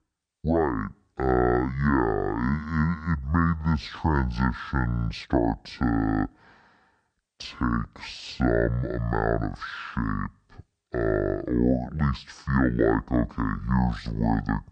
Right. Uh, yeah. It, it made this transition start to take some amount of shape, uh, or at least feel like, okay, here's where the